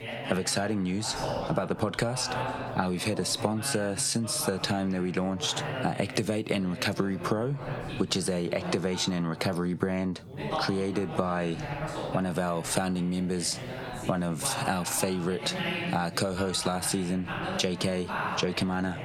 of exciting news about the podcast uh, we've had a sponsor since the time that we launched uh, activate and recovery pro which is a activation and recovery brand Created by one of our founding members, one of our favorite uh, co-hosts last season, JK, Joe Kamana.